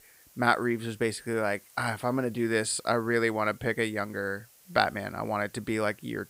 Matt Reeves was basically like, ah, if I'm going to do this, I really want to pick a younger Batman. I want it to be like year